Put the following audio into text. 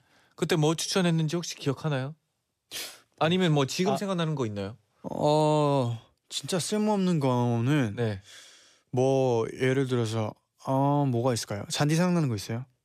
그때 뭐 추천했는지 혹시 기억하나요? 아니면 뭐 지금 아, 생각나는 거 있나요? 어 진짜 쓸모 없는 거는 네. 뭐 예를 들어서 어 뭐가 있을까요? 잔디 생각나는 거 있어요?